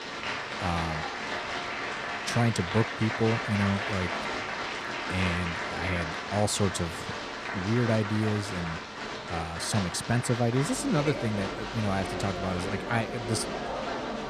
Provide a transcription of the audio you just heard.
um Trying to book people, you know, like, and I had all sorts of weird ideas and uh, some expensive ideas. This is another thing that, you know, I have to talk about is like, I, this